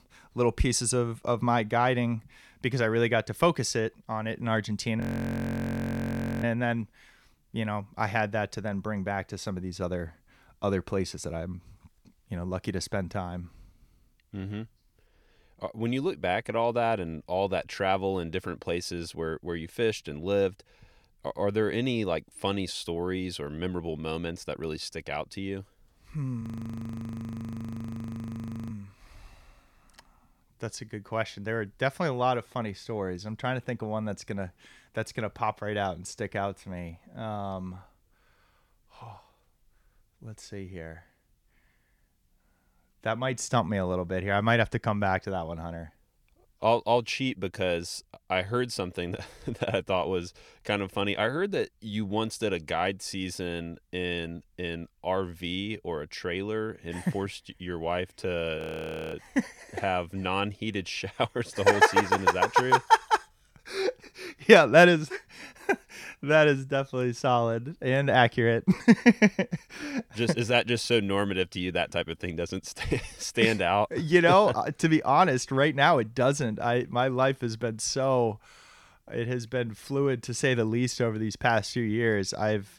little pieces of of my guiding because I really got to focus it on it in Argentina and then you know I had that to then bring back to some of these other other places that I'm you know lucky to spend time mhm when you look back at all that and all that travel in different places where where you fished and lived are, are there any like funny stories or memorable moments that really stick out to you hmm that's a good question there are definitely a lot of funny stories i'm trying to think of one that's gonna that's gonna pop right out and stick out to me um oh, let's see here that might stump me a little bit here i might have to come back to that one hunter 'll I'll cheat because I heard something that, that I thought was kind of funny. I heard that you once did a guide season in an RV or a trailer and forced your wife to have non-heated showers the whole season. Is that true? Yeah that is that is definitely solid and accurate just is that just so normative to you that type of thing doesn't st- stand out you know to be honest right now it doesn't i my life has been so it has been fluid to say the least over these past few years. I've,